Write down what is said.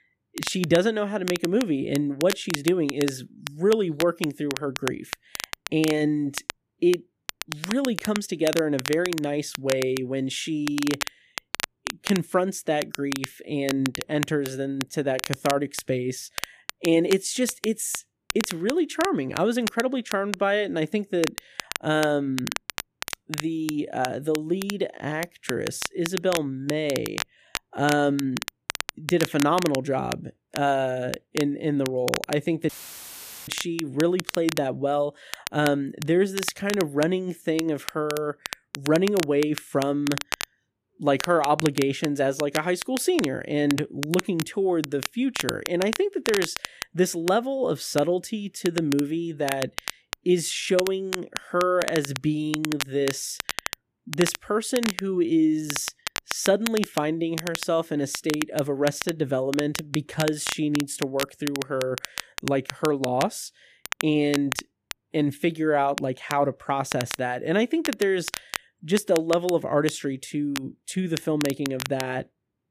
She doesn't know how to make a movie, and what she's doing is really working through her grief, and it really comes together in a very nice way when she confronts that grief and enters into that cathartic space, and it's just it's. It's really charming. I was incredibly charmed by it and I think that um the uh the lead actress Isabel May um did a phenomenal job uh in in the role. I think that she really played that well. Um there's this kind of running thing of her running away from like her obligations as like a high school senior and looking toward the future and i think that there's this level of subtlety to the movie that is showing her as being this this person who is suddenly finding herself in a state of arrested development because she needs to work through her like her loss and and figure out like how to process that and i think that there's just a level of artistry to to the filmmaking of that